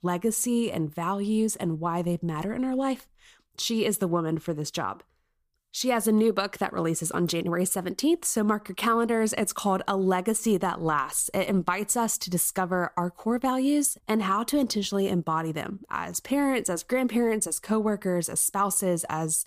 legacy and values and why they matter in our life, she is the woman for this job. She has a new book that releases on January 17th. So mark your calendars. It's called A Legacy That Lasts. It invites us to discover our core values and how to intentionally embody them as parents, as grandparents, as co-workers, as spouses, as